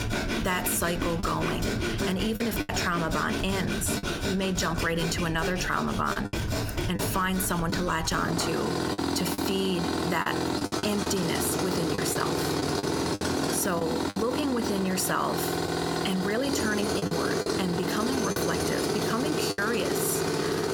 that cycle going. And even if that trauma bond ends, you may jump right into another trauma bond. And find someone to latch on to to feed that emptiness within yourself. So, looking within yourself and really turning inward and becoming reflective, becoming curious